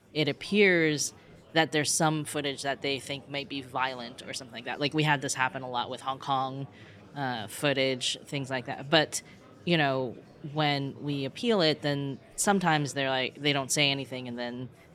It appears that there's some footage that they think might be violent or something like that. Like we had this happen a lot with Hong Kong uh, footage, things like that. But you know, when we appeal it, then sometimes they're like they don't say anything, and then